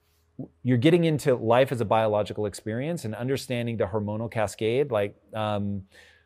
you're getting into life as a biological experience and understanding the hormonal cascade. Like, um,